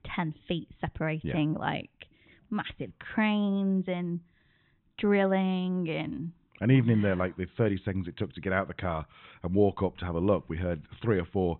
10 feet separating yeah. like massive cranes and drilling and and even in there like the 30 seconds it took to get out the car and walk up to have a look we heard three or four